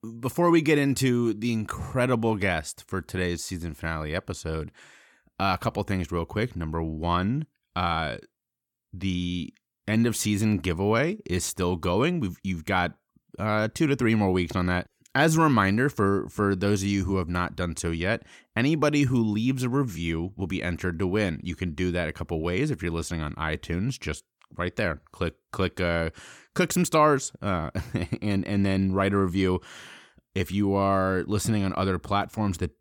before we get into the incredible guest for today's season finale episode uh, a couple things real quick number one uh the end of season giveaway is still going. We've you've got uh, two to three more weeks on that. As a reminder for for those of you who have not done so yet, anybody who leaves a review will be entered to win. You can do that a couple of ways. If you're listening on iTunes, just right there, click click uh, click some stars uh, and and then write a review. If you are listening on other platforms that